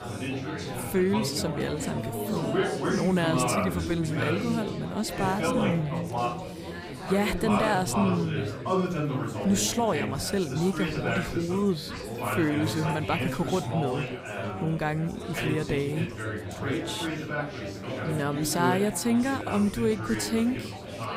følelse, som vi alle sammen kan få. Og nogle af os tit i forbindelse med alkohol, men også bare sådan, ja, den der sådan, nu slår jeg mig selv mega hårdt i hovedet følelse, man bare kan gå rundt med nogle gange i flere dage. Preach. Nå, så jeg tænker, om du ikke kunne tænke